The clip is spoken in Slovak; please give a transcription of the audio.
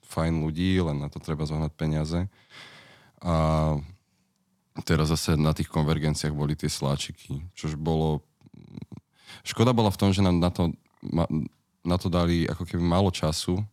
fajn ľudí, len na to treba zohnať peniaze. A teraz zase na tých konvergenciách boli tie sláčiky, čož bolo... Škoda bola v tom, že nám na to, na to dali ako keby málo času,